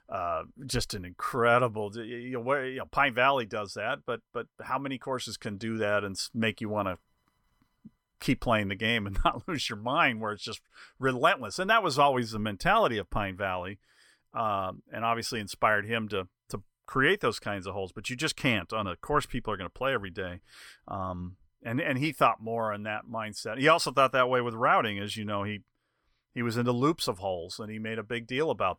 just an incredible you, know, where, you know, pine valley does that, but, but how many courses can do that and make you want to keep playing the game and not lose your mind where it's just relentless? and that was always the mentality of pine valley, um, and obviously inspired him to, create those kinds of holes but you just can't on a course people are going to play every day um and and he thought more in that mindset he also thought that way with routing as you know he he was into loops of holes and he made a big deal